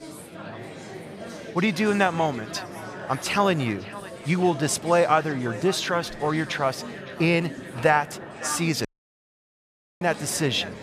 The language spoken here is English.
What do you do in that moment? I'm telling you, you will display either your distrust or your trust in that moment season that decision